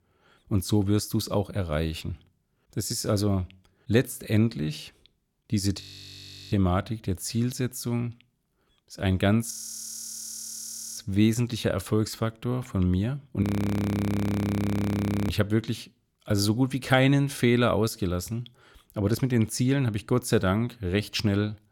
Und so wirst du es auch erreichen. Das ist also letztendlich diese Thematik der Zielsetzung. Das ist ein ganz wesentlicher Erfolgsfaktor von mir. Und ich habe wirklich, also so gut wie keinen Fehler ausgelassen. Aber das mit den Zielen habe ich Gott sei Dank recht schnell